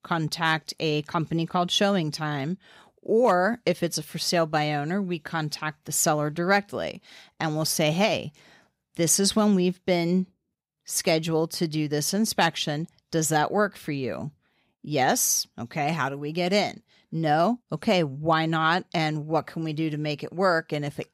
Contact a company called Showing Time, or if it's a for sale by owner, we contact the seller directly and we'll say, Hey, this is when we've been scheduled to do this inspection. Does that work for you? Yes. Okay. How do we get in? No. Okay. Why not? And what can we do to make it work? And if it